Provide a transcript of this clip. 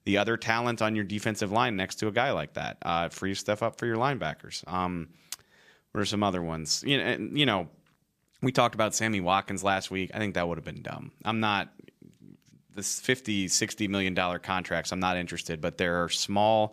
the other talent on your defensive line next to a guy like that. Uh, free stuff up for your linebackers. Um, what are some other ones? You know, you know, we talked about Sammy Watkins last week. I think that would have been dumb. I'm not this 50, 60 million dollar contracts. I'm not interested. But there are small